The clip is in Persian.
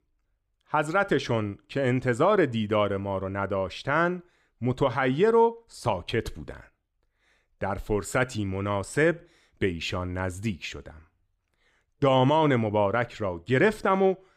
حضرتشون که انتظار دیدار ما را نداشتند متحیر و ساکت بودن در فرصتی مناسب به ایشان نزدیک شدم دامان مبارک را گرفتم و